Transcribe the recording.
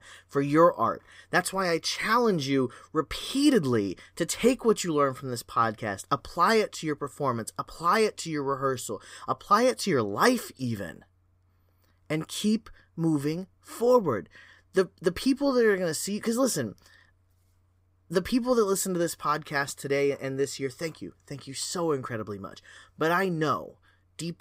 for your art. That's why I challenge you repeatedly to take what you learn from this podcast, apply it to your performance, apply it to your rehearsal, apply it to your life even. And keep moving forward. The the people that are going to see cuz listen, the people that listen to this podcast today and this year, thank you. Thank you so incredibly much. But I know deep